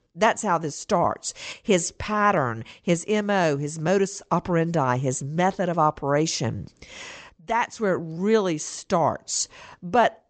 that's how this starts his pattern his mo his modus operandi his method of operation that's where it really starts but